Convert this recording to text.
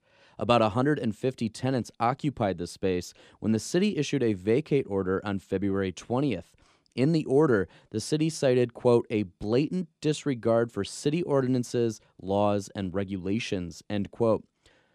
About 150 tenants occupied the space when the city issued a vacate order on February 20th. In the order, the city cited, quote, a blatant disregard for city ordinances, laws, and regulations, end quote.